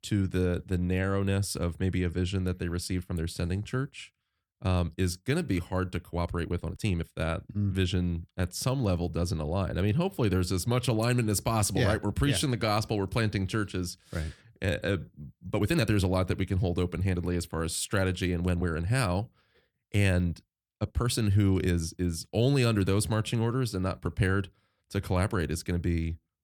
to the the narrowness of maybe a vision that they received from their sending church um, is going to be hard to cooperate with on a team if that mm. vision at some level doesn't align i mean hopefully there's as much alignment as possible yeah. right we're preaching yeah. the gospel we're planting churches right uh, but within that there's a lot that we can hold open-handedly as far as strategy and when where and how and a person who is is only under those marching orders and not prepared to collaborate is going to be